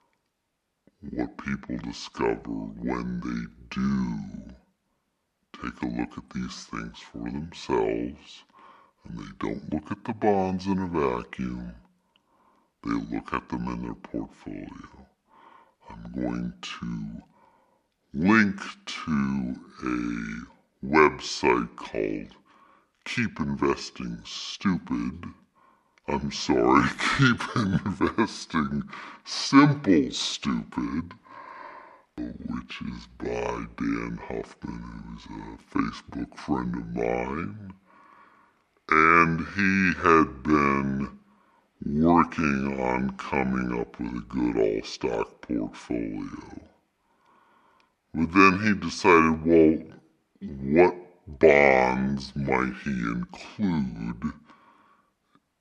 what people discover when they do take a look at these things for themselves and they don't look at the bonds in a vacuum, they look at them in their portfolio. I'm going to link to a website called Keep Investing Stupid. I'm sorry, Keep Investing Simple Stupid, which is by Dan Huffman, who is a Facebook friend of mine. And he had been working on coming up with a good all stock portfolio. But then he decided, well, what bonds might he include